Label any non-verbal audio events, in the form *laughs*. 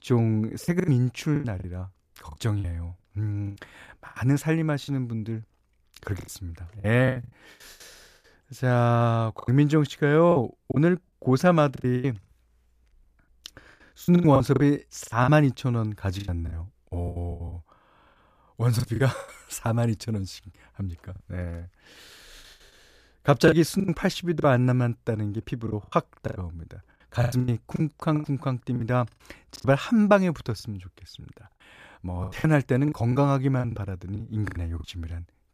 세금 인출 날이라 걱정이에요. 음, 많은 살림하시는 분들, 아, 그러겠습니다. 예. 네. 자, 광민정 씨가요, 오늘 고3 아들이 수능 원서비 4만 2천 원가지갔나요 오, 원서비가 *laughs* 4만 2천 원씩 합니까? 네. 갑자기 수능 82도 0안 남았다는 게 피부로 확 다가옵니다. 가슴이 쿵쾅쿵쾅 뜁니다 제발 한 방에 붙었으면 좋겠습니다. 뭐, 태어날 때는 건강하기만 바라더니 인간의 욕심이란